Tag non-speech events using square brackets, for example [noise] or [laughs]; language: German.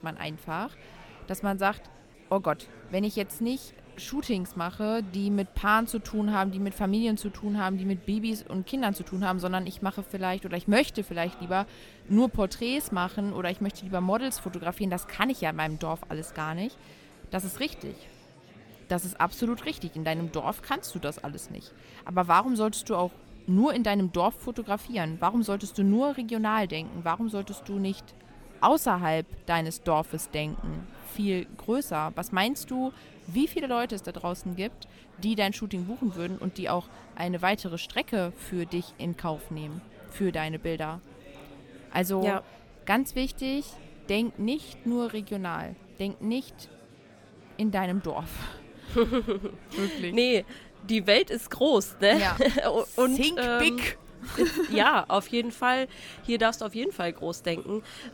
man einfach, dass man sagt, oh Gott, wenn ich jetzt nicht Shootings mache, die mit Paaren zu tun haben, die mit Familien zu tun haben, die mit Babys und Kindern zu tun haben, sondern ich mache vielleicht oder ich möchte vielleicht lieber nur Porträts machen oder ich möchte lieber Models fotografieren, das kann ich ja in meinem Dorf alles gar nicht. Das ist richtig. Das ist absolut richtig. In deinem Dorf kannst du das alles nicht. Aber warum solltest du auch nur in deinem Dorf fotografieren? Warum solltest du nur regional denken? Warum solltest du nicht außerhalb deines Dorfes denken? viel größer. Was meinst du, wie viele Leute es da draußen gibt, die dein Shooting buchen würden und die auch eine weitere Strecke für dich in Kauf nehmen für deine Bilder? Also ja. ganz wichtig, denk nicht nur regional, denk nicht in deinem Dorf. [laughs] Wirklich. Nee, die Welt ist groß, ne? Ja. [laughs] und sink big. Ähm [laughs] ja, auf jeden Fall hier darfst du auf jeden Fall groß denken